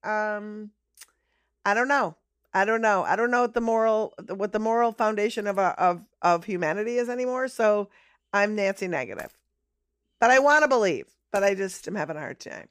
i don't know i don't know i don't know what the moral what the moral foundation of a, of of humanity is anymore so i'm nancy negative but i want to believe but i just am having a hard time